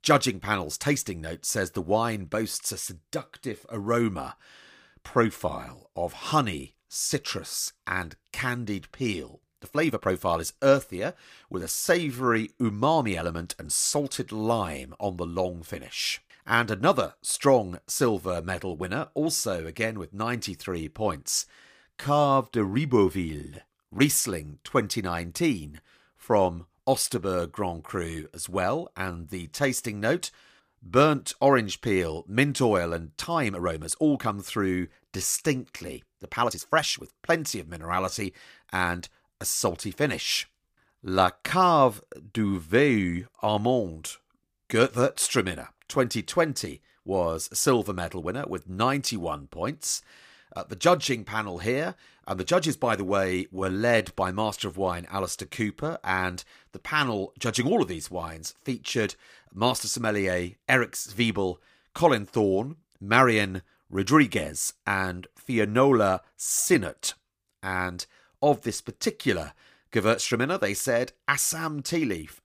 judging panel's tasting note says the wine boasts a seductive aroma profile of honey, citrus, and candied peel. The flavour profile is earthier, with a savoury umami element and salted lime on the long finish. And another strong silver medal winner, also again with 93 points, Carve de Ribeauville Riesling 2019 from Osterberg Grand Cru, as well. And the tasting note burnt orange peel, mint oil, and thyme aromas all come through distinctly. The palate is fresh, with plenty of minerality. And a salty finish. La Cave du Vieux Armand. Goethe 2020 was a silver medal winner. With 91 points. Uh, the judging panel here. And the judges by the way. Were led by Master of Wine Alistair Cooper. And the panel judging all of these wines. Featured Master Sommelier. Eric Svebel, Colin Thorne. Marion Rodriguez. And Fionola Sinnott. And... Of this particular Gewürztraminer, they said, Assam tea leaf